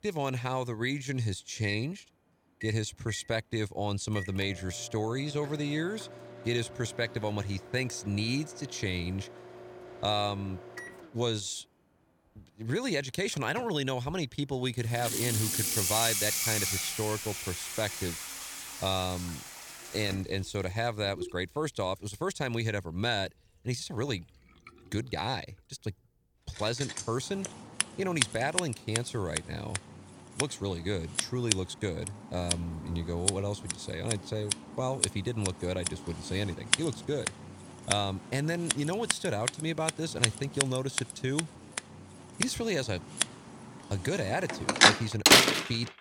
on how the region has changed, get his perspective on some of the major stories over the years, get his perspective on what he thinks needs to change, um, was really educational. I don't really know how many people we could have in who could provide that kind of historical perspective. Um, and, and so to have that was great first off it was the first time we had ever met and he's just a really good guy just like pleasant person you know and he's battling cancer right now looks really good truly looks good um, and you go well what else would you say and I'd say well if he didn't look good I just wouldn't say anything he looks good um, and then you know what stood out to me about this and I think you'll notice it too he just really has a a good attitude like he's an upbeat